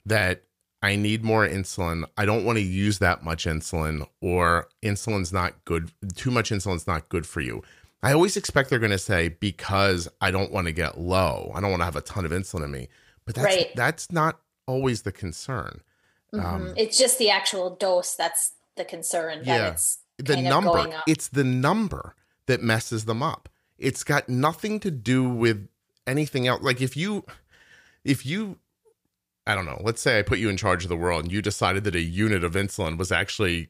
that I need more insulin. I don't want to use that much insulin, or insulin's not good. Too much insulin's not good for you. I always expect they're going to say because I don't want to get low. I don't want to have a ton of insulin in me. But that's, right, that's not always the concern. Mm-hmm. Um, it's just the actual dose that's the concern yes yeah. the of number going up. it's the number that messes them up it's got nothing to do with anything else like if you if you i don't know let's say i put you in charge of the world and you decided that a unit of insulin was actually